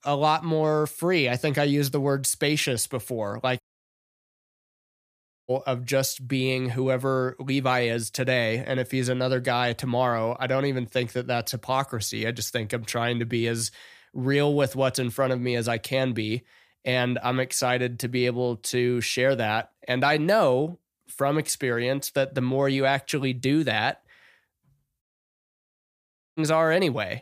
a lot more free i think i used the word spacious before like capable of just being whoever Levi is today and if he's another guy tomorrow I don't even think that that's hypocrisy I just think I'm trying to be as real with what's in front of me as I can be and I'm excited to be able to share that and I know from experience that the more you actually do that things are anyway